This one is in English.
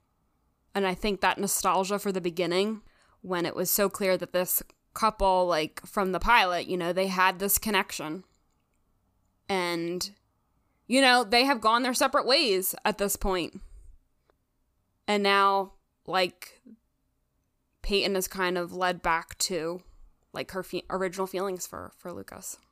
And I think that nostalgia for the beginning, when it was so clear that this couple, like from the pilot, you know, they had this connection. And, you know, they have gone their separate ways at this point. And now, like, Peyton has kind of led back to, like, her fe- original feelings for for Lucas